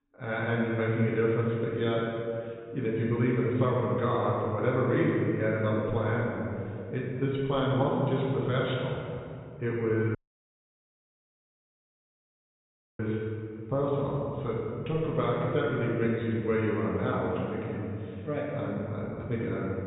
uh, and you're making a difference. But yet. You know, if you believe in a sovereign god, for whatever reason he had another plan, and it this plan wasn't just professional, it was personal. so talk about, because that really brings you to where you are now, which i think you, right, I'm, I'm, i think I'm,